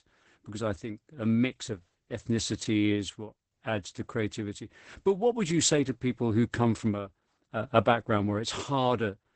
because I think a mix of ethnicity is what adds to creativity. But what would you say to people who come from a, a, a background where it's harder,